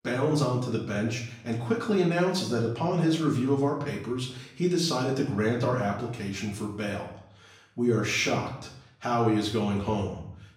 bounds onto the bench and quickly announces that upon his review of our papers, he decided to grant our application for bail. We are shocked. Howie is going home.